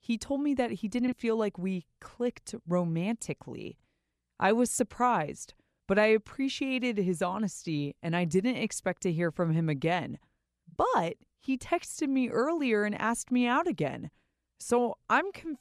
he told me that he didn't feel like we clicked romantically. I was surprised. But I appreciated his honesty and I didn't expect to hear from him again. But he texted me earlier and asked me out again. So I'm